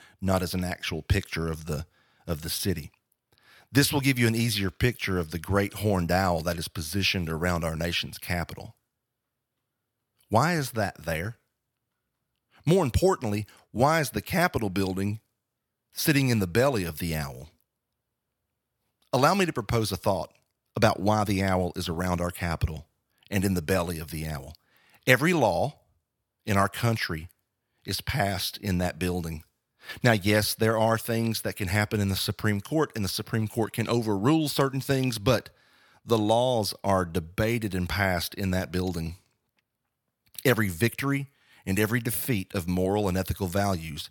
not as an actual picture of the of the city this will give you an easier picture of the great horned owl that is positioned around our nation's capitol why is that there? More importantly, why is the Capitol building sitting in the belly of the owl? Allow me to propose a thought about why the owl is around our Capitol and in the belly of the owl. Every law in our country is passed in that building. Now, yes, there are things that can happen in the Supreme Court, and the Supreme Court can overrule certain things, but the laws are debated and passed in that building. Every victory and every defeat of moral and ethical values